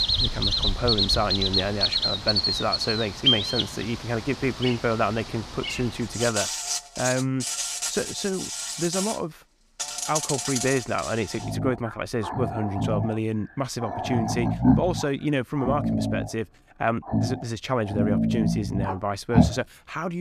the kind of components, aren't you? And the and the actual kind of benefits of that. So it makes it makes sense that you can kind of give people the info on that, and they can put two and two together. Um, so so there's a lot of. Alcohol-free beers now, and it's a it's a growth market. Like I say it's worth 112 million, massive opportunity. But also, you know, from a marketing perspective, um, there's a, there's a challenge with every opportunity, isn't there, and vice versa. So, how do